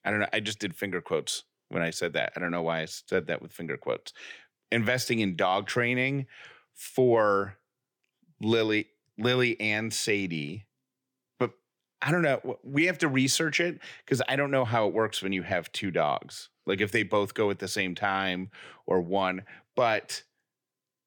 I don't know. I just did finger quotes when I said that. I don't know why I said that with finger quotes. Investing in dog training for Lily, Lily and Sadie, but I don't know. We have to research it because I don't know how it works when you have two dogs. Like if they both go at the same time or one. But